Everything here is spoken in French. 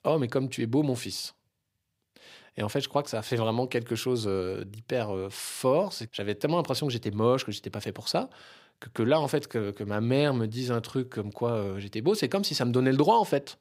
Oh, mais comme tu es beau, mon fils. Et en fait, je crois que ça a fait vraiment quelque chose d'hyper euh, fort. C'est que j'avais tellement l'impression que j'étais moche, que j'étais pas fait pour ça, que, que là, en fait, que, que ma mère me dise un truc comme quoi euh, j'étais beau, c'est comme si ça me donnait le droit, en fait.